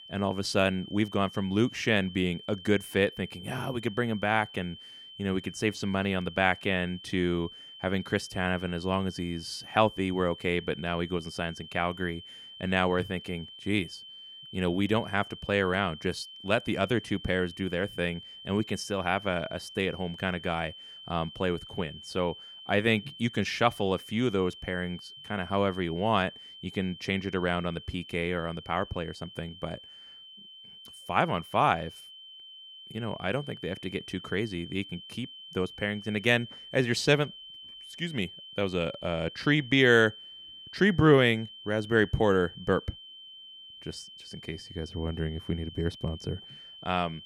And all of a sudden, we've gone from Luke Shen being a good fit, thinking, yeah, oh, we could bring him back," and you know we could save some money on the back end to having Chris Tanev. And as long as he's healthy, we're okay. But now he goes and signs in Calgary, and now we're thinking, "Geez." You know, we don't have to play around. Just let the other two pairs do their thing, and we can still have a, a stay at home kind of guy um, play with Quinn. So I think you can shuffle a few of those pairings kind of however you want. You can change it around on the PK or on the power play or something. But five on five, you know, I don't think they have to get too crazy. They can keep those pairings. And again, as your seventh, excuse me, that was a, a tree beer, tree brewing, raspberry porter burp. Just just in case you guys are wondering if we need a beer sponsor. Um,